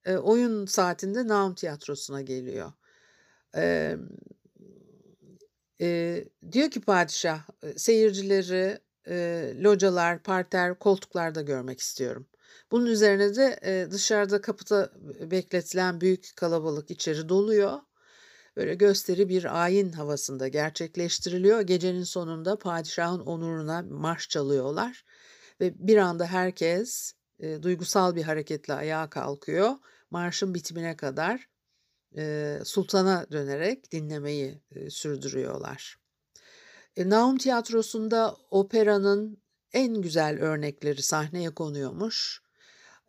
Oyun saatinde Naum Tiyatrosu'na geliyor. Ee, e, diyor ki padişah seyircileri e, localar, parter, koltuklarda görmek istiyorum. Bunun üzerine de e, dışarıda kapıda bekletilen büyük kalabalık içeri doluyor. Böyle gösteri bir ayin havasında gerçekleştiriliyor. Gecenin sonunda padişahın onuruna marş çalıyorlar. Ve bir anda herkes e, duygusal bir hareketle ayağa kalkıyor... Marşın bitimine kadar e, sultana dönerek dinlemeyi e, sürdürüyorlar. E, Naum Tiyatrosu'nda opera'nın en güzel örnekleri sahneye konuyormuş.